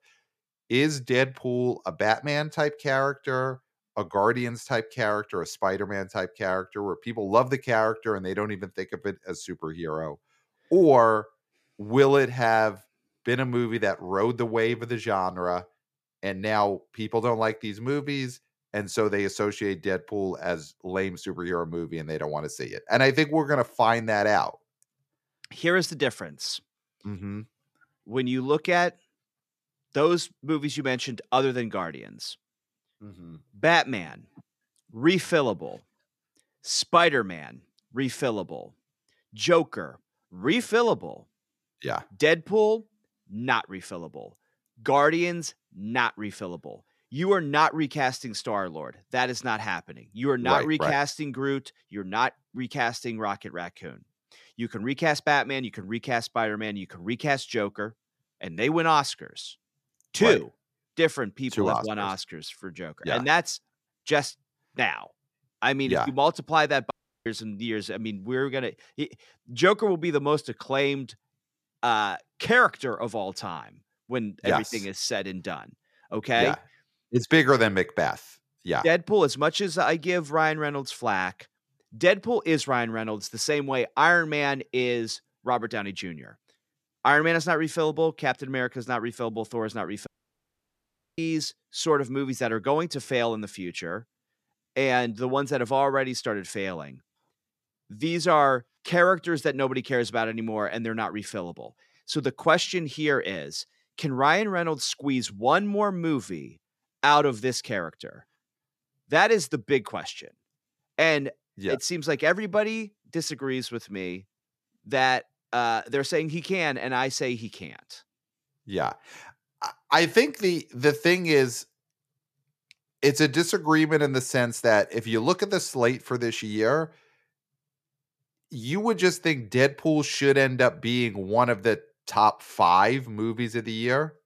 is deadpool a batman type character a guardians type character a spider-man type character where people love the character and they don't even think of it as superhero or will it have been a movie that rode the wave of the genre and now people don't like these movies and so they associate deadpool as lame superhero movie and they don't want to see it and i think we're going to find that out here is the difference mm-hmm. when you look at those movies you mentioned other than guardians mm-hmm. batman refillable spider-man refillable joker refillable yeah deadpool not refillable guardians not refillable you are not recasting star lord that is not happening you are not right, recasting right. groot you're not recasting rocket raccoon you can recast batman you can recast spider-man you can recast joker and they win oscars two right. different people two have oscars. won oscars for joker yeah. and that's just now i mean yeah. if you multiply that by years and years i mean we're gonna he, joker will be the most acclaimed uh, character of all time when yes. everything is said and done okay yeah. It's bigger than Macbeth. Yeah. Deadpool, as much as I give Ryan Reynolds flack, Deadpool is Ryan Reynolds the same way Iron Man is Robert Downey Jr. Iron Man is not refillable. Captain America is not refillable. Thor is not refillable. these sort of movies that are going to fail in the future and the ones that have already started failing, these are characters that nobody cares about anymore and they're not refillable. So the question here is can Ryan Reynolds squeeze one more movie? out of this character that is the big question and yeah. it seems like everybody disagrees with me that uh they're saying he can and i say he can't yeah i think the the thing is it's a disagreement in the sense that if you look at the slate for this year you would just think deadpool should end up being one of the top 5 movies of the year